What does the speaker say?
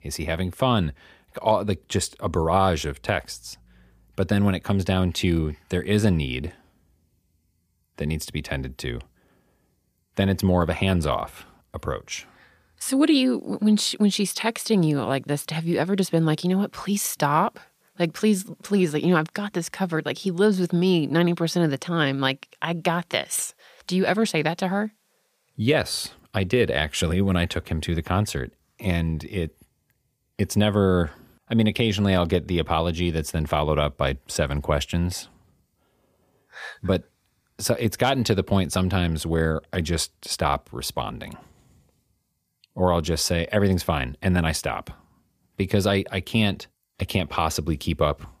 Is he having fun? All, like, just a barrage of texts. But then when it comes down to there is a need that needs to be tended to, then it's more of a hands off approach. So what do you when she, when she's texting you like this? Have you ever just been like, "You know what? Please stop." Like, please please like, "You know, I've got this covered. Like, he lives with me 90% of the time. Like, I got this." Do you ever say that to her? Yes, I did actually when I took him to the concert. And it it's never I mean, occasionally I'll get the apology that's then followed up by seven questions. But so it's gotten to the point sometimes where I just stop responding. Or I'll just say everything's fine, and then I stop, because I, I can't I can't possibly keep up